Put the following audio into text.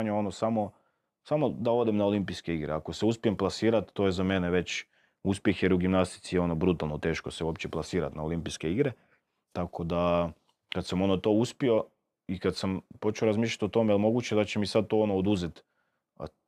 ono samo, samo da odem na olimpijske igre, ako se uspijem plasirati, to je za mene već uspjeh, jer u gimnastici je ono brutalno teško se uopće plasirati na olimpijske igre, tako da kad sam ono to uspio i kad sam počeo razmišljati o tome, je moguće da će mi sad to ono oduzet, a